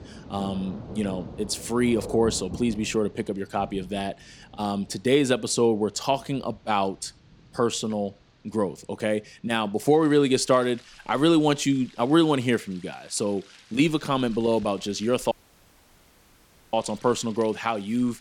Um, You know, it's free, of course, so please be sure to pick up your copy of that. Um, Today's episode, we're talking about personal. Growth. Okay. Now, before we really get started, I really want you, I really want to hear from you guys. So leave a comment below about just your thoughts on personal growth, how you've